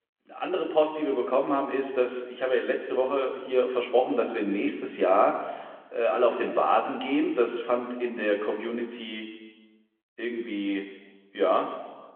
andere Post, die wir bekommen haben, ist, dass ich habe letzte Woche hier versprochen, dass wir nächstes Jahr äh, alle auf den Vasen gehen. Das fand in der Community irgendwie ja